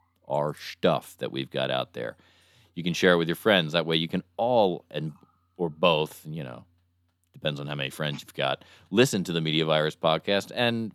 our stuff that we've got out there you can share it with your friends that way you can all and or both you know depends on how many friends you've got listen to the media virus podcast and